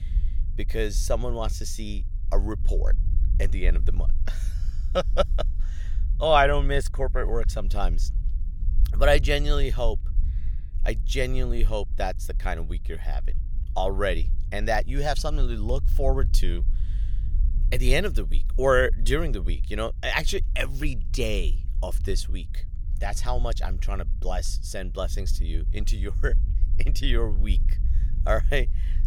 because someone wants to see a report at the end of the month. Oh, I don't miss corporate work sometimes. But I genuinely hope, I genuinely hope that's the kind of week you're having already and that you have something to look forward to at the end of the week or during the week you know actually every day of this week that's how much i'm trying to bless send blessings to you into your into your week all right